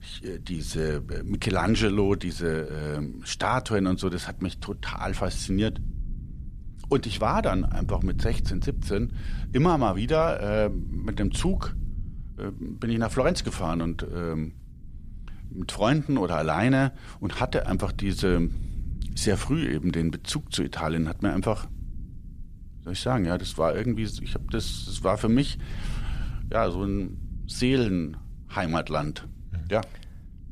diese Michelangelo, diese äh, Statuen und so, das hat mich total fasziniert und ich war dann einfach mit 16, 17 immer mal wieder äh, mit dem Zug äh, bin ich nach Florenz gefahren und äh, mit Freunden oder alleine und hatte einfach diese sehr früh eben den Bezug zu Italien hat mir einfach was soll ich sagen ja das war irgendwie ich habe das, das war für mich ja so ein Seelenheimatland mhm. ja